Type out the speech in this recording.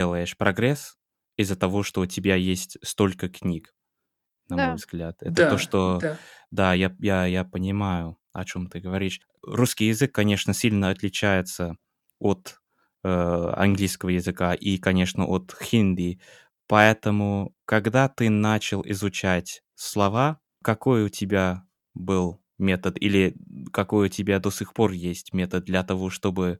прогресс из-за того, что у тебя есть столько книг, на да. мой взгляд. Это да, то, что... Да, да я, я, я понимаю, о чем ты говоришь. Русский язык, конечно, сильно отличается от э, английского языка и, конечно, от хинди. Поэтому, когда ты начал изучать слова, какой у тебя был метод или какой у тебя до сих пор есть метод для того, чтобы